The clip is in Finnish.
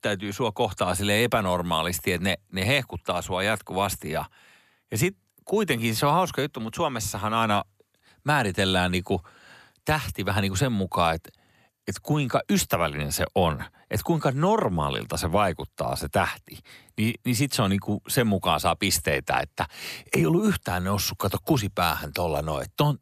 sua kohtaa sille epänormaalisti, että ne, hehkuttaa sua jatkuvasti. Ja, ja sit kuitenkin se on hauska juttu, mutta Suomessahan aina määritellään niinku tähti vähän niinku sen mukaan, että että kuinka ystävällinen se on, että kuinka normaalilta se vaikuttaa se tähti, niin, niin sitten se on niinku sen mukaan saa pisteitä, että ei ollut yhtään noussut, kato kusipäähän tuolla noin, Toh, no on,